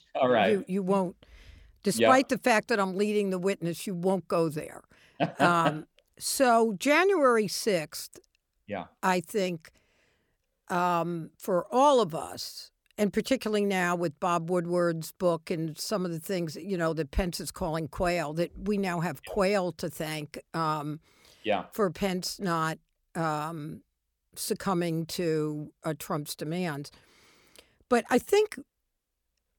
all right. you, you won't, despite yeah. the fact that I'm leading the witness, you won't go there. Um, so January sixth, yeah. I think, um, for all of us, and particularly now with Bob Woodward's book and some of the things that, you know that Pence is calling quail, that we now have yeah. quail to thank, um, yeah, for Pence not. Um, succumbing to uh, Trump's demands but I think